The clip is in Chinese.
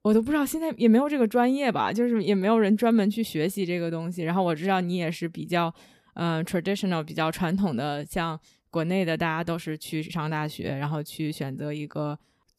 我都不知道，现在也没有这个专业吧，就是也没有人专门去学习这个东西。然后我知道你也是比较，嗯、呃、，traditional 比较传统的，像国内的大家都是去上大学，然后去选择一个